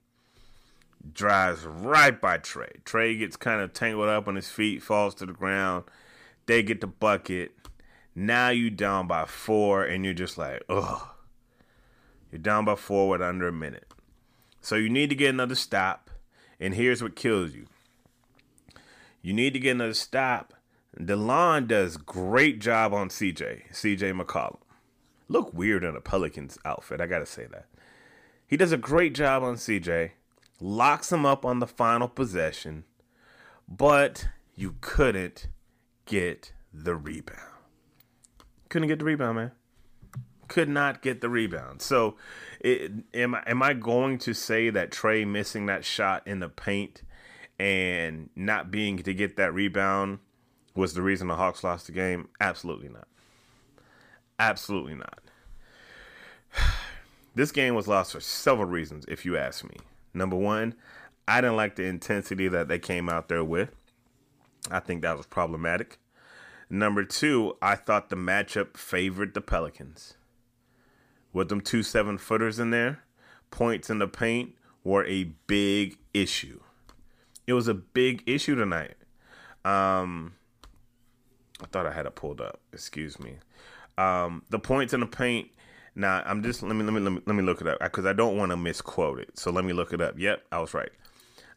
Drives right by Trey. Trey gets kind of tangled up on his feet, falls to the ground. They get the bucket. Now you're down by four, and you're just like, ugh. You're down by four with under a minute. So you need to get another stop. And here's what kills you You need to get another stop. DeLon does great job on CJ, CJ McCollum. Look weird in a Pelicans outfit. I gotta say that he does a great job on CJ. Locks him up on the final possession, but you couldn't get the rebound. Couldn't get the rebound, man. Could not get the rebound. So, it, am, am I going to say that Trey missing that shot in the paint and not being to get that rebound was the reason the Hawks lost the game? Absolutely not. Absolutely not. This game was lost for several reasons, if you ask me. Number one, I didn't like the intensity that they came out there with. I think that was problematic. Number two, I thought the matchup favored the Pelicans. With them two seven footers in there, points in the paint were a big issue. It was a big issue tonight. Um, I thought I had it pulled up. Excuse me um the points in the paint now i'm just let me let me let me, let me look it up because i don't want to misquote it so let me look it up yep i was right